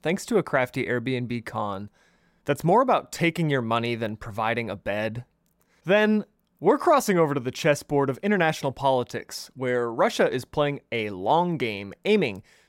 thanks to a crafty Airbnb con that's more about taking your money than providing a bed. Then, we're crossing over to the chessboard of international politics, where Russia is playing a long game, aiming